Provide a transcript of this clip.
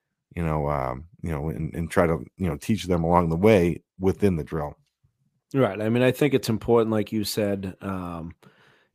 you know, um, you know, and, and try to, you know, teach them along the way within the drill. Right. I mean, I think it's important, like you said, um,